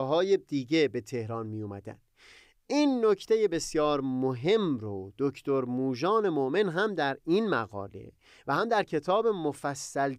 دیگه به تهران می اومدن. این نکته بسیار مهم رو دکتر موجان مومن هم در این مقاله و هم در کتاب